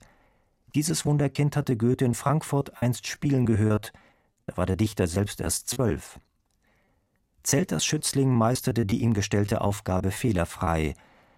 Dieses Wunderkind hatte Goethe in Frankfurt einst spielen gehört. Da war der Dichter selbst erst zwölf. Zelters Schützling meisterte die ihm gestellte Aufgabe fehlerfrei.